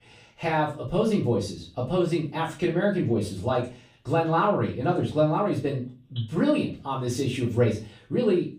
have opposing voices, opposing African-American voices like Glenn Lowry and others? Glenn Lowry has been Brilliant on this issue of race, really